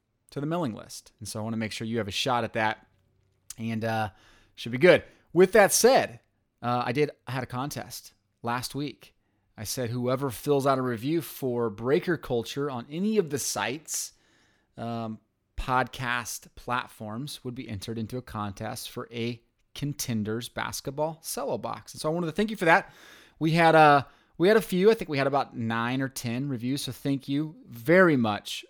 to the mailing list. And so I want to make sure you have a shot at that and uh, should be good. With that said, uh, I did, I had a contest last week. I said whoever fills out a review for Breaker Culture on any of the sites, um, podcast platforms would be entered into a contest for a contenders basketball cello box. And so I wanted to thank you for that. We had a, uh, we had a few. I think we had about nine or ten reviews. So thank you very much